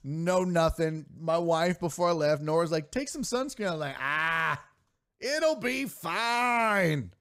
no nothing. My wife before I left, Nora's like, "Take some sunscreen." I was like, "Ah, it'll be fine."